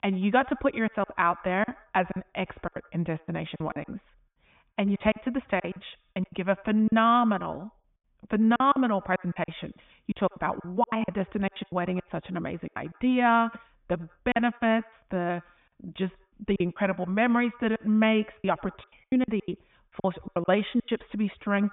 and you got to put yourself out there as an expert in destination weddings. And you take to the stage and you give a phenomenal phenomenal presentation you talk about why a destination wedding is such an amazing idea the benefits the just the incredible memories that it makes the opportunity for relationships to be